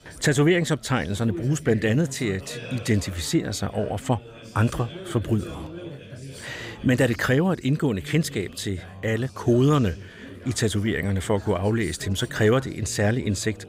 Tatoveringsoptegnelserne bruges blandt andet til at identificere sig over for andre forbrydere. Men da det kræver et indgående kendskab til alle koderne i tatoveringerne for at kunne aflæse dem, så kræver det en særlig indsigt